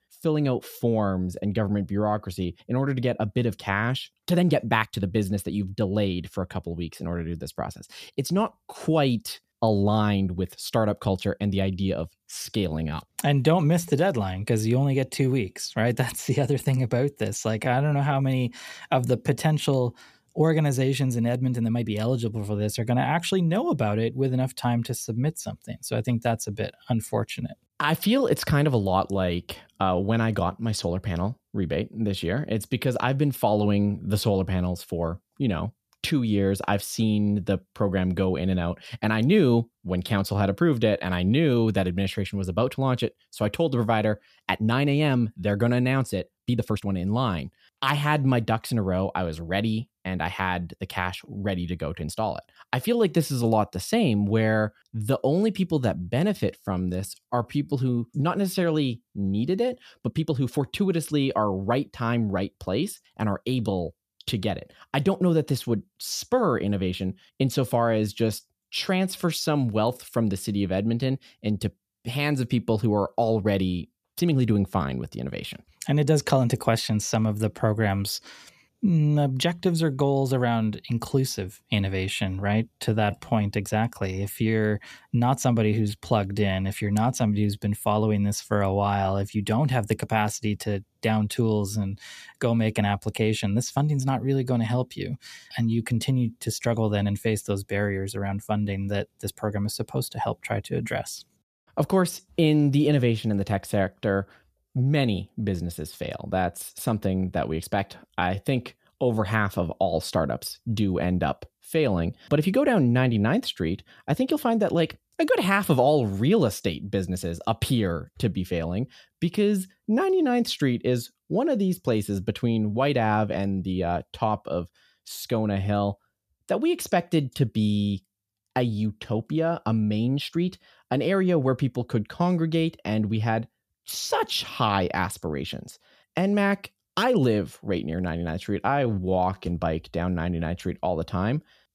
filling out forms and government bureaucracy in order to get a bit of cash to then get back to the business that you've delayed for a couple of weeks in order to do this process. It's not quite aligned with startup culture and the idea of scaling up. And don't miss the deadline because you only get 2 weeks, right? That's the other thing about this. Like I don't know how many of the potential Organizations in Edmonton that might be eligible for this are going to actually know about it with enough time to submit something. So I think that's a bit unfortunate. I feel it's kind of a lot like uh, when I got my solar panel rebate this year. It's because I've been following the solar panels for, you know, two years. I've seen the program go in and out. And I knew when council had approved it and I knew that administration was about to launch it. So I told the provider at 9 a.m., they're going to announce it, be the first one in line i had my ducks in a row i was ready and i had the cash ready to go to install it i feel like this is a lot the same where the only people that benefit from this are people who not necessarily needed it but people who fortuitously are right time right place and are able to get it i don't know that this would spur innovation insofar as just transfer some wealth from the city of edmonton into hands of people who are already Seemingly doing fine with the innovation. And it does call into question some of the program's objectives or goals around inclusive innovation, right? To that point, exactly. If you're not somebody who's plugged in, if you're not somebody who's been following this for a while, if you don't have the capacity to down tools and go make an application, this funding's not really going to help you. And you continue to struggle then and face those barriers around funding that this program is supposed to help try to address. Of course, in the innovation and the tech sector, many businesses fail. That's something that we expect. I think over half of all startups do end up failing. But if you go down 99th Street, I think you'll find that like a good half of all real estate businesses appear to be failing because 99th Street is one of these places between White Ave and the uh, top of Scona Hill that we expected to be a utopia a main street an area where people could congregate and we had such high aspirations and mac i live right near 99th street i walk and bike down 99th street all the time